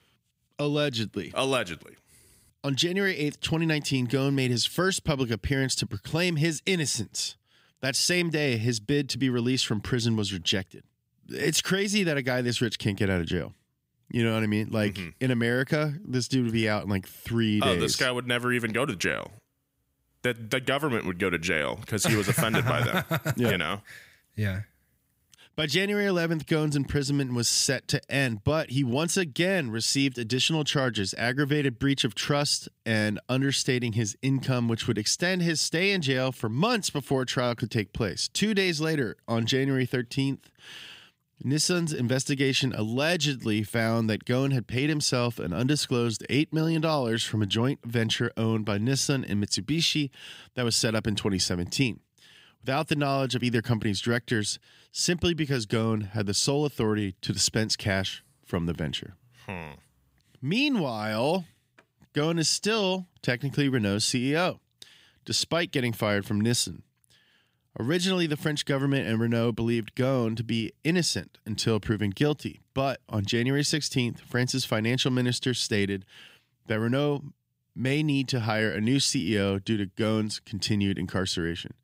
allegedly allegedly on january 8th 2019 gone made his first public appearance to proclaim his innocence that same day his bid to be released from prison was rejected it's crazy that a guy this rich can't get out of jail you know what i mean like mm-hmm. in america this dude would be out in like three days oh, this guy would never even go to jail that the government would go to jail because he was offended by them you know yeah by january 11th goen's imprisonment was set to end but he once again received additional charges aggravated breach of trust and understating his income which would extend his stay in jail for months before a trial could take place two days later on january 13th Nissan's investigation allegedly found that Goen had paid himself an undisclosed eight million dollars from a joint venture owned by Nissan and Mitsubishi that was set up in 2017, without the knowledge of either company's directors, simply because Goen had the sole authority to dispense cash from the venture. Huh. Meanwhile, Goen is still technically Renault's CEO, despite getting fired from Nissan. Originally, the French government and Renault believed Ghosn to be innocent until proven guilty. But on January 16th, France's financial minister stated that Renault may need to hire a new CEO due to Ghosn's continued incarceration.